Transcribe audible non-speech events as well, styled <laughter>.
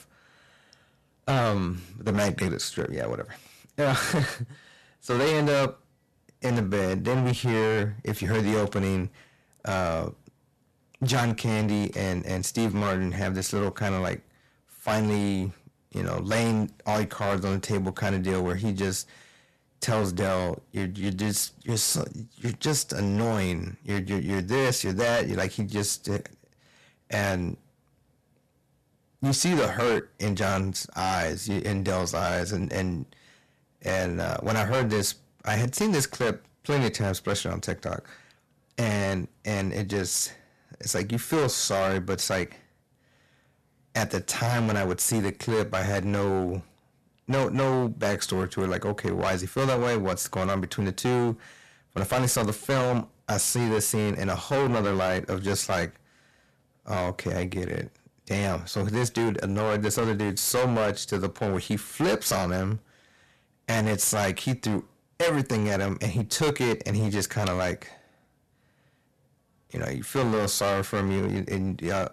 um the magnetic strip yeah whatever yeah <laughs> so they end up in the bed then we hear if you heard the opening uh john candy and and steve martin have this little kind of like finally you know laying all your cards on the table kind of deal where he just tells dell you're, you're just you're so, you're just annoying you're, you're you're this you're that you're like he just and you see the hurt in john's eyes in dell's eyes and and and uh when i heard this I had seen this clip plenty of times, especially on TikTok. And and it just it's like you feel sorry, but it's like at the time when I would see the clip, I had no no no backstory to it. Like, okay, why does he feel that way? What's going on between the two? When I finally saw the film, I see this scene in a whole nother light of just like oh, okay, I get it. Damn. So this dude annoyed this other dude so much to the point where he flips on him and it's like he threw everything at him and he took it and he just kind of like you know you feel a little sorry for him and uh,